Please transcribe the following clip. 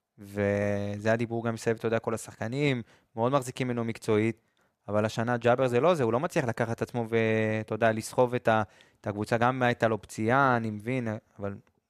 וזה הדיבור גם מסביב, אתה יודע, כל השחקנים מאוד מחזיקים מנו מקצועית, אבל השנה ג'אבר זה לא זה, הוא לא מצליח לקחת את עצמו ואתה יודע, לסחוב את, ה... את הקבוצה, גם אם הייתה לו פציעה, אני מבין, אבל